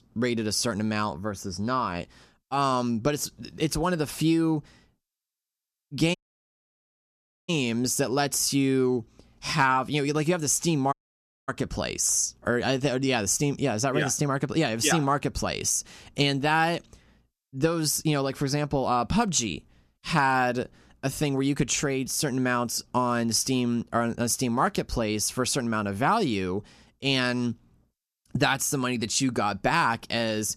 rated a certain amount versus not, um, but it's it's one of the few games that lets you have you know like you have the Steam Marketplace or, or yeah the Steam yeah is that right yeah. the Steam Marketplace yeah you have the yeah. Steam Marketplace and that those you know like for example uh, PUBG had a thing where you could trade certain amounts on Steam or on a Steam Marketplace for a certain amount of value and. That's the money that you got back as